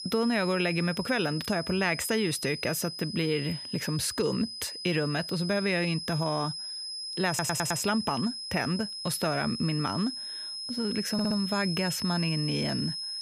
då När jag går och lägger mig på kvällen då tar jag på lägsta ljusstyrka så att det blir liksom skumt i rummet. Och så behöver jag ju inte ha läslampan tänd och störa min man. Och så liksom vaggas man in i en